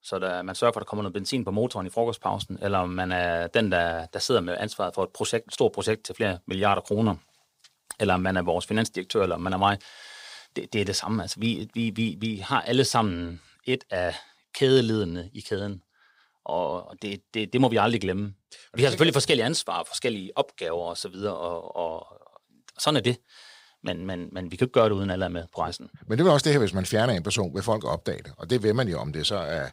så der, man sørger for, at der kommer noget benzin på motoren i frokostpausen, eller man er den, der, der sidder med ansvaret for et, projekt, et stort projekt til flere milliarder kroner, eller man er vores finansdirektør, eller om mig. Det, det er det samme, altså, vi, vi vi vi har alle sammen et af kædeledende i kæden, og det, det, det må vi aldrig glemme. Vi har selvfølgelig forskellige ansvar, forskellige opgaver og så videre, og, og, og sådan er det. Men, men, men vi kan jo ikke gøre det uden at med med Men det er også det her, hvis man fjerner en person, vil folk opdage det. Og det ved man jo, om det så er,